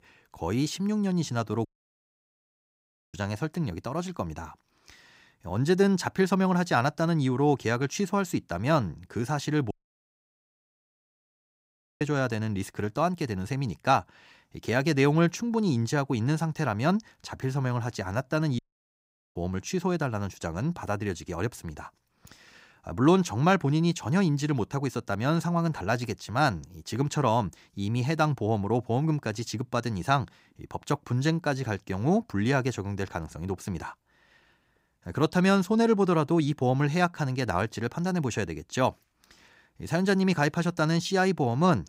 거의 (16년이) 지나도록 주장의 설득력이 떨어질 겁니다 언제든 자필서명을 하지 않았다는 이유로 계약을 취소할 수 있다면 그 사실을 모르고 지급해 줘야 되는 리스크를 떠안게 되는 셈이니까 계약의 내용을 충분히 인지하고 있는 상태라면 자필서명을 하지 않았다는 이유만으로 보험을 취소해 달라는 주장은 받아들여지기 어렵습니다. 물론, 정말 본인이 전혀 인지를 못하고 있었다면 상황은 달라지겠지만, 지금처럼 이미 해당 보험으로 보험금까지 지급받은 이상 법적 분쟁까지 갈 경우 불리하게 적용될 가능성이 높습니다. 그렇다면 손해를 보더라도 이 보험을 해약하는 게 나을지를 판단해 보셔야 되겠죠. 사연자님이 가입하셨다는 CI 보험은